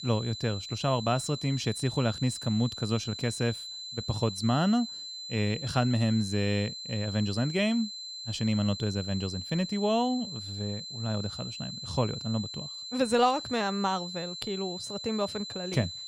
לא, יותר, שלושה או ארבעה סרטים שהצליחו להכניס כמות כזו של כסף בפחות זמן. Uh, אחד מהם זה uh, Avengers Endgame, השני, אם אני לא טועה, זה Avengers Infinity War, ואולי עוד אחד או שניים, יכול להיות, אני לא בטוח. וזה לא רק מהמרוויל, כאילו, סרטים באופן כללי. כן.